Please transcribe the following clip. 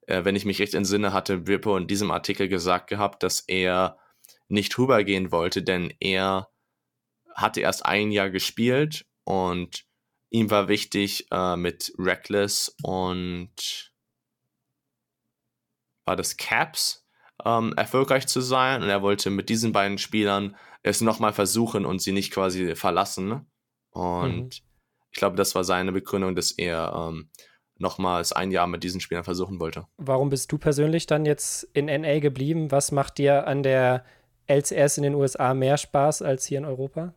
Äh, wenn ich mich recht entsinne, hatte Rippo in diesem Artikel gesagt gehabt, dass er nicht rübergehen wollte, denn er... Hatte erst ein Jahr gespielt und ihm war wichtig, äh, mit Reckless und war das Caps ähm, erfolgreich zu sein. Und er wollte mit diesen beiden Spielern es nochmal versuchen und sie nicht quasi verlassen. Ne? Und mhm. ich glaube, das war seine Begründung, dass er ähm, nochmal ein Jahr mit diesen Spielern versuchen wollte. Warum bist du persönlich dann jetzt in NA geblieben? Was macht dir an der LCS in den USA mehr Spaß als hier in Europa?